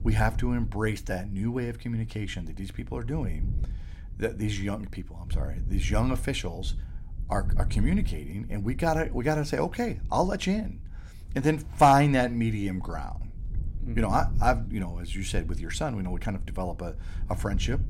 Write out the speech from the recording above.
we have to embrace that new way of communication that these people are doing That these young people i'm sorry these young officials are, are communicating and we gotta, we gotta say okay i'll let you in and then find that medium ground you know, I, I've, you know, as you said with your son, we you know we kind of develop a, a friendship,